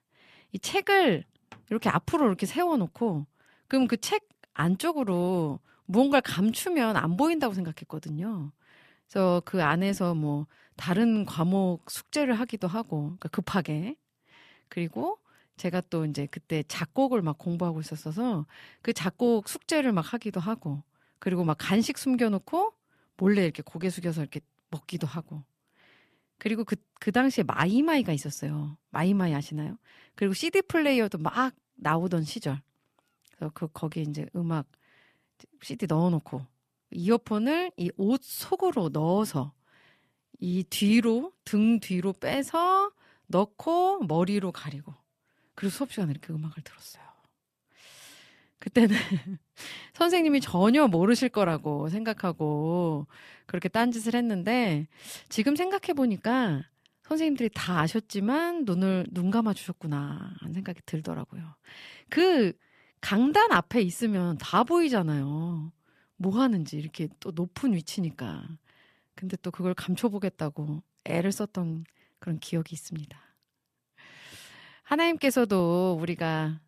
이 책을 이렇게 앞으로 이렇게 세워놓고, 그럼 그책 안쪽으로 무언가를 감추면 안 보인다고 생각했거든요. 그래서 그 안에서 뭐 다른 과목 숙제를 하기도 하고, 급하게. 그리고 제가 또 이제 그때 작곡을 막 공부하고 있었어서 그 작곡 숙제를 막 하기도 하고, 그리고 막 간식 숨겨놓고 몰래 이렇게 고개 숙여서 이렇게 먹기도 하고. 그리고 그, 그 당시에 마이마이가 있었어요. 마이마이 아시나요? 그리고 CD 플레이어도 막 나오던 시절. 그래서 그, 거기에 이제 음악, CD 넣어놓고, 이어폰을 이옷 속으로 넣어서, 이 뒤로, 등 뒤로 빼서 넣고, 머리로 가리고. 그리고 수업 시간에 이렇게 음악을 들었어요. 그때는 선생님이 전혀 모르실 거라고 생각하고 그렇게 딴짓을 했는데 지금 생각해 보니까 선생님들이 다 아셨지만 눈을, 눈 감아주셨구나 하는 생각이 들더라고요. 그 강단 앞에 있으면 다 보이잖아요. 뭐 하는지 이렇게 또 높은 위치니까. 근데 또 그걸 감춰보겠다고 애를 썼던 그런 기억이 있습니다. 하나님께서도 우리가